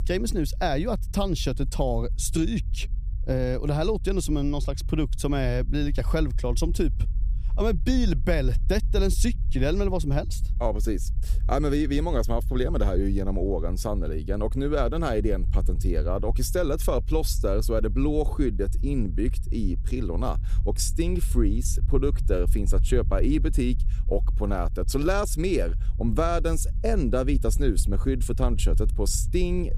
med snus är ju att tandköttet tar stryk. Eh, och Det här låter ju ändå som en någon slags produkt som är, blir lika självklar som typ Ja, bilbältet eller en cykel eller vad som helst. Ja, precis. Ja, men vi, vi är många som har haft problem med det här ju genom åren sannoliken. Och Nu är den här idén patenterad och istället för plåster så är det blå skyddet inbyggt i prillorna. Och Stingfrees produkter finns att köpa i butik och på nätet. Så läs mer om världens enda vita snus med skydd för tandköttet på